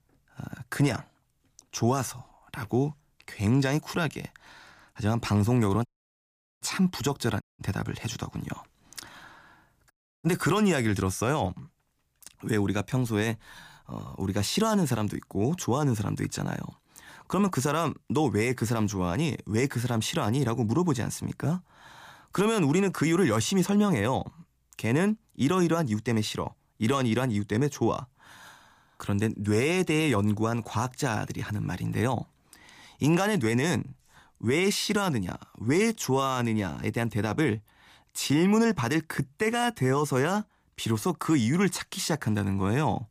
그냥. 좋아서 라고 굉장히 쿨하게. 하지만 방송 력으로는참 부적절한 대답을 해주더군요. 근데 그런 이야기를 들었어요. 왜 우리가 평소에 우리가 싫어하는 사람도 있고 좋아하는 사람도 있잖아요. 그러면 그 사람, 너왜그 사람 좋아하니? 왜그 사람 싫어하니? 라고 물어보지 않습니까? 그러면 우리는 그 이유를 열심히 설명해요. 걔는 이러이러한 이유 때문에 싫어. 이러이러한 이유 때문에 좋아. 그런데 뇌에 대해 연구한 과학자들이 하는 말인데요. 인간의 뇌는 왜 싫어하느냐, 왜 좋아하느냐에 대한 대답을 질문을 받을 그때가 되어서야 비로소 그 이유를 찾기 시작한다는 거예요.